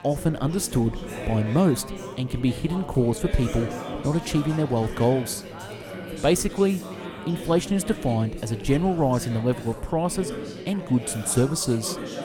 often understood by most and can be hidden cause for people not achieving their wealth goals. Basically, inflation is defined as a general rise in the level of prices and goods and services.